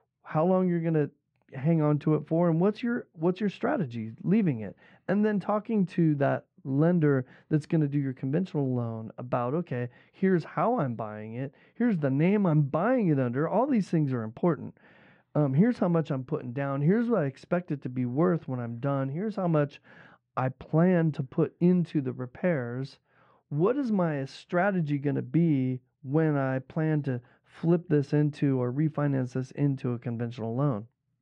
how long you're gonna hang on to it for, and what's your what's your strategy leaving it and then talking to that lender that's going to do your conventional loan about okay here's how i'm buying it here's the name i'm buying it under all these things are important um, here's how much i'm putting down here's what i expect it to be worth when i'm done here's how much i plan to put into the repairs what is my strategy going to be when i plan to flip this into or refinance this into a conventional loan